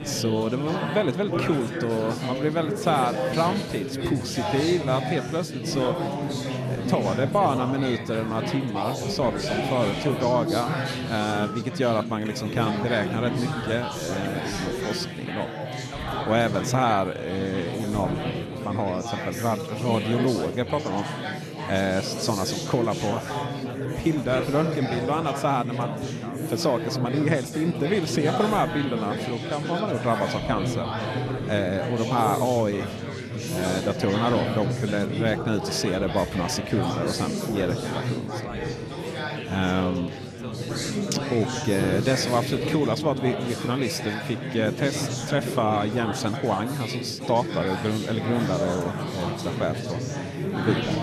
Så det var väldigt väldigt coolt och man blev väldigt såhär framtidspositiv. Att helt plötsligt så eh, tar det bara några minuter eller några timmar. För saker som förut tog dagar. Eh, vilket gör att man liksom kan beräkna rätt mycket eh, inom forskning. Då. Och även så här eh, inom, man har till exempel radi- radiologer. Jag pratar om, eh, Sådana som kollar på bilder, röntgenbilder och annat. Såhär, när man för saker som man helst inte vill se på de här bilderna för då kan har man nog drabbats av cancer. Eh, och de här AI-datorerna eh, kunde räkna ut och se det bara på några sekunder och sen ge rekommendation Och sådär. Eh, Och eh, det som var absolut coolast var att vi, vi journalister vi fick eh, test, träffa Jensen Huang. Han som startade, grundare och är grund, eh, högsta chef på Nivida.